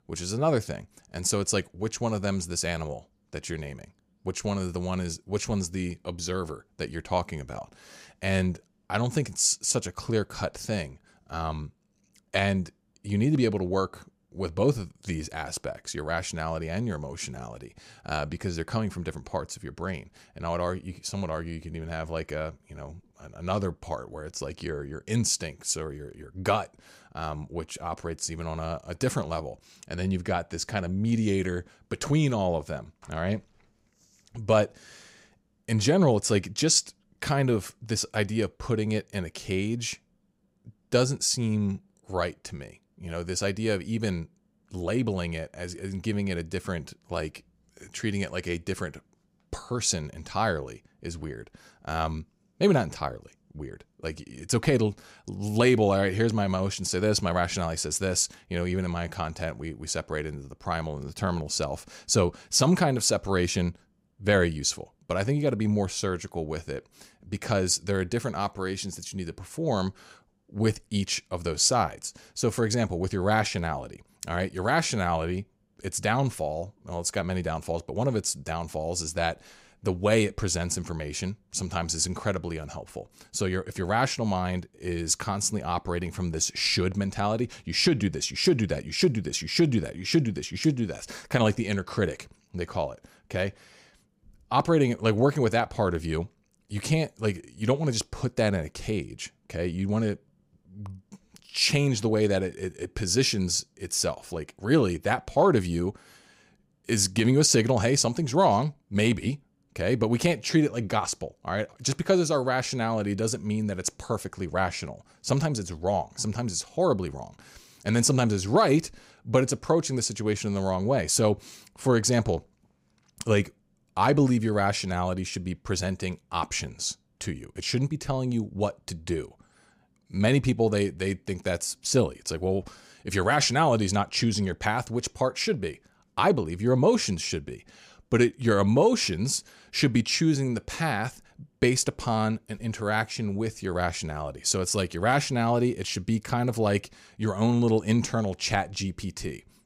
which is another thing. And so it's like which one of them is this animal that you're naming? Which one of the one is, which one's the observer that you're talking about? And I don't think it's such a clear cut thing. Um, and you need to be able to work with both of these aspects, your rationality and your emotionality, uh, because they're coming from different parts of your brain. And I would argue, some would argue you can even have like a, you know, another part where it's like your, your instincts or your, your gut, um, which operates even on a, a different level. And then you've got this kind of mediator between all of them. All right. But in general, it's like just kind of this idea of putting it in a cage doesn't seem right to me. You know, this idea of even labeling it as, as giving it a different, like treating it like a different person entirely is weird. Um, maybe not entirely weird. Like it's okay to label. All right, here's my emotion. Say this. My rationality says this. You know, even in my content, we we separate into the primal and the terminal self. So some kind of separation. Very useful, but I think you got to be more surgical with it because there are different operations that you need to perform with each of those sides. So, for example, with your rationality, all right, your rationality, its downfall. Well, it's got many downfalls, but one of its downfalls is that the way it presents information sometimes is incredibly unhelpful. So, your if your rational mind is constantly operating from this should mentality, you should do this, you should do that, you should do this, you should do that, you should do this, you should do, this, you should do that. It's kind of like the inner critic, they call it. Okay. Operating, like working with that part of you, you can't, like, you don't wanna just put that in a cage, okay? You wanna change the way that it, it positions itself. Like, really, that part of you is giving you a signal, hey, something's wrong, maybe, okay? But we can't treat it like gospel, all right? Just because it's our rationality doesn't mean that it's perfectly rational. Sometimes it's wrong, sometimes it's horribly wrong. And then sometimes it's right, but it's approaching the situation in the wrong way. So, for example, like, I believe your rationality should be presenting options to you. It shouldn't be telling you what to do. Many people, they, they think that's silly. It's like, well, if your rationality is not choosing your path, which part should be? I believe your emotions should be. But it, your emotions should be choosing the path based upon an interaction with your rationality. So it's like your rationality, it should be kind of like your own little internal chat GPT,